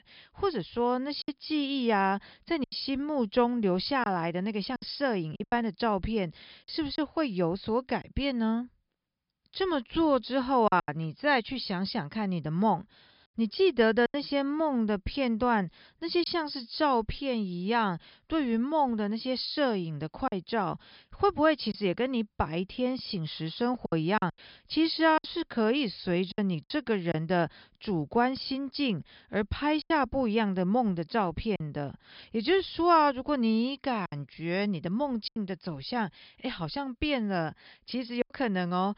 ，或者说那些记忆啊，在你心目中留下来的那个像摄影一般的照片，是不是会有所改变呢？这么做之后啊，你再去想想看你的梦。你记得的那些梦的片段，那些像是照片一样，对于梦的那些摄影的快照，会不会其实也跟你白天醒时生活一样？其实啊，是可以随着你这个人的主观心境而拍下不一样的梦的照片的。也就是说啊，如果你感觉你的梦境的走向，诶好像变了，其实有可能哦